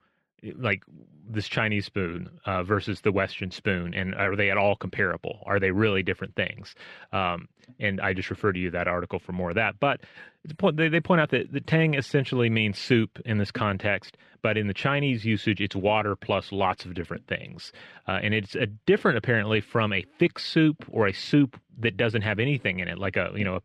like this Chinese spoon uh, versus the Western spoon, and are they at all comparable? Are they really different things um, and I just refer to you that article for more of that but it's a point, they, they point out that the tang essentially means soup in this context, but in the Chinese usage it 's water plus lots of different things, uh, and it 's different apparently from a thick soup or a soup that doesn 't have anything in it, like a you know a, uh,